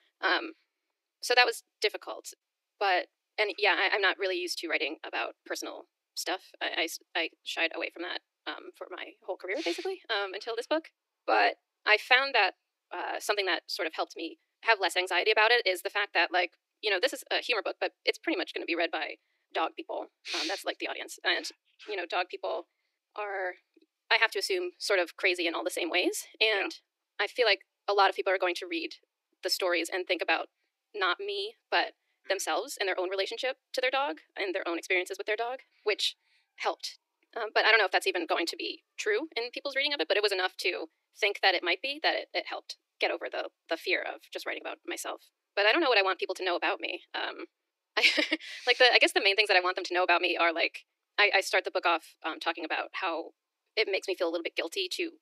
um, so that was difficult but and yeah I, I'm not really used to writing about personal stuff I, I, I shied away from that um, for my whole career basically um, until this book but I found that uh, something that sort of helped me have less anxiety about it is the fact that, like, you know, this is a humor book, but it's pretty much going to be read by dog people. Um, that's like the audience. And, you know, dog people are, I have to assume, sort of crazy in all the same ways. And yeah. I feel like a lot of people are going to read the stories and think about not me, but themselves and their own relationship to their dog and their own experiences with their dog, which helped. Um, but I don't know if that's even going to be true in people's reading of it, but it was enough to think that it might be that it, it helped get over the the fear of just writing about myself. But I don't know what I want people to know about me. Um, I like the I guess the main things that I want them to know about me are like I, I start the book off um, talking about how it makes me feel a little bit guilty to